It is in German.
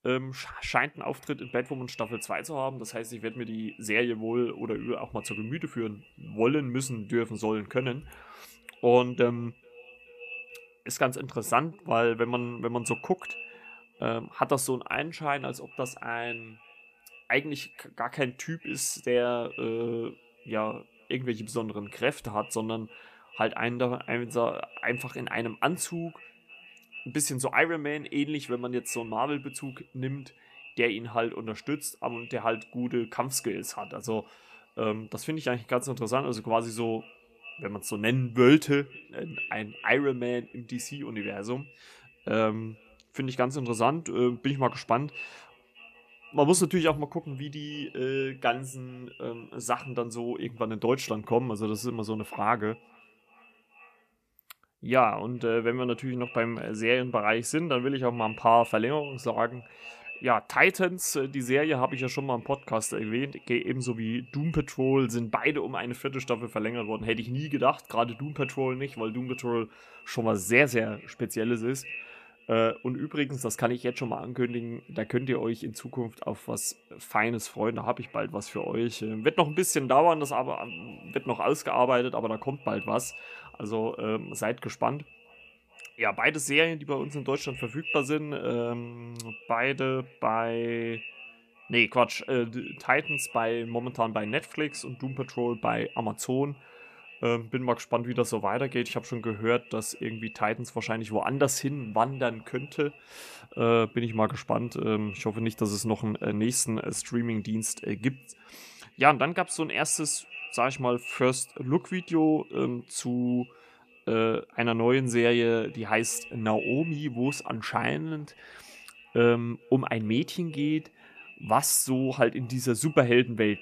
ähm, scheint einen Auftritt in Badwoman Staffel 2 zu haben. Das heißt, ich werde mir die Serie wohl oder auch mal zur Gemüte führen wollen, müssen, dürfen, sollen, können. Und ähm, ist ganz interessant, weil wenn man, wenn man so guckt, ähm, hat das so einen Einschein, als ob das ein eigentlich gar kein Typ ist, der äh, ja irgendwelche besonderen Kräfte hat, sondern halt einfach in einem Anzug, ein bisschen so Iron Man ähnlich, wenn man jetzt so einen Marvel-Bezug nimmt, der ihn halt unterstützt und der halt gute Kampfskills hat. Also das finde ich eigentlich ganz interessant. Also quasi so, wenn man es so nennen wollte, ein Iron Man im DC-Universum. Finde ich ganz interessant, bin ich mal gespannt. Man muss natürlich auch mal gucken, wie die äh, ganzen ähm, Sachen dann so irgendwann in Deutschland kommen. Also das ist immer so eine Frage. Ja, und äh, wenn wir natürlich noch beim Serienbereich sind, dann will ich auch mal ein paar Verlängerungen sagen. Ja, Titans, äh, die Serie, habe ich ja schon mal im Podcast erwähnt. Okay, ebenso wie Doom Patrol sind beide um eine vierte Staffel verlängert worden. Hätte ich nie gedacht, gerade Doom Patrol nicht, weil Doom Patrol schon mal sehr, sehr spezielles ist. Und übrigens, das kann ich jetzt schon mal ankündigen: Da könnt ihr euch in Zukunft auf was Feines freuen. Da habe ich bald was für euch. Wird noch ein bisschen dauern, das, aber wird noch ausgearbeitet. Aber da kommt bald was. Also ähm, seid gespannt. Ja, beide Serien, die bei uns in Deutschland verfügbar sind, ähm, beide bei, nee, Quatsch, äh, Titans bei momentan bei Netflix und Doom Patrol bei Amazon. Ähm, bin mal gespannt, wie das so weitergeht. Ich habe schon gehört, dass irgendwie Titans wahrscheinlich woanders hin wandern könnte. Äh, bin ich mal gespannt. Ähm, ich hoffe nicht, dass es noch einen äh, nächsten äh, Streaming-Dienst äh, gibt. Ja, und dann gab es so ein erstes, sage ich mal, First-Look-Video ähm, zu äh, einer neuen Serie, die heißt Naomi, wo es anscheinend ähm, um ein Mädchen geht was so halt in dieser Superheldenwelt